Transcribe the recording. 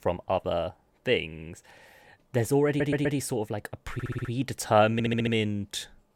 from other things, there's already sort of like a predetermined